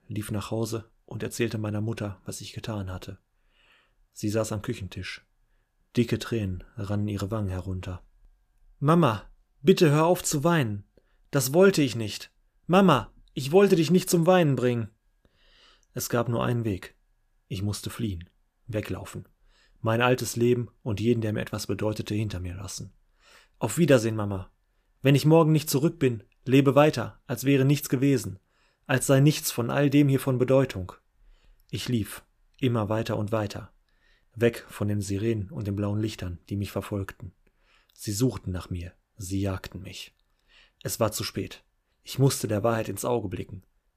lief nach Hause und erzählte meiner Mutter, was ich getan hatte. Sie saß am Küchentisch. Dicke Tränen rannen ihre Wangen herunter. Mama, bitte hör auf zu weinen. Das wollte ich nicht. Mama, ich wollte dich nicht zum Weinen bringen. Es gab nur einen Weg. Ich musste fliehen, weglaufen, mein altes Leben und jeden, der mir etwas bedeutete, hinter mir lassen. Auf Wiedersehen, Mama. Wenn ich morgen nicht zurück bin, lebe weiter, als wäre nichts gewesen, als sei nichts von all dem hier von Bedeutung. Ich lief, immer weiter und weiter, weg von den Sirenen und den blauen Lichtern, die mich verfolgten. Sie suchten nach mir, sie jagten mich. Es war zu spät. Ich musste der Wahrheit ins Auge blicken.